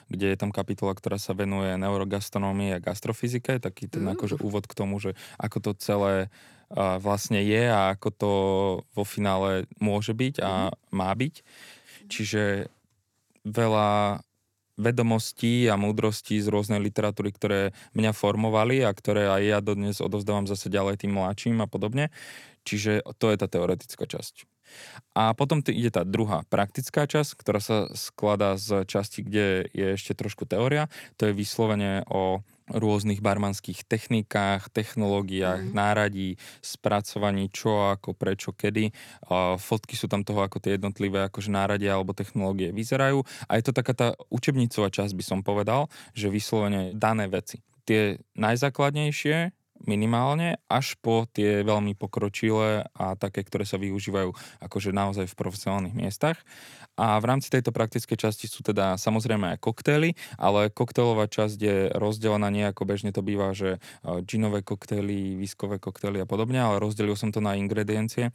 kde je tam kapitola, ktorá sa venuje neurogastronómii a gastrofizike, taký ten akože úvod k tomu, že ako to celé vlastne je a ako to vo finále môže byť a má byť. Čiže veľa vedomostí a múdrosti z rôznej literatúry, ktoré mňa formovali a ktoré aj ja dodnes dnes odovzdávam zase ďalej tým mladším a podobne. Čiže to je tá teoretická časť. A potom tu ide tá druhá praktická časť, ktorá sa skladá z časti, kde je ešte trošku teória. To je vyslovene o rôznych barmanských technikách, technológiách, mm-hmm. náradí, spracovaní, čo ako, prečo, kedy. Fotky sú tam toho, ako tie jednotlivé akože náradia alebo technológie vyzerajú. A je to taká tá učebnicová časť, by som povedal, že vyslovene dané veci, tie najzákladnejšie, minimálne až po tie veľmi pokročilé a také, ktoré sa využívajú akože naozaj v profesionálnych miestach. A v rámci tejto praktickej časti sú teda samozrejme aj koktély, ale koktélová časť je rozdelená nejako bežne to býva, že džinové koktély, výskové koktély a podobne, ale rozdelil som to na ingrediencie,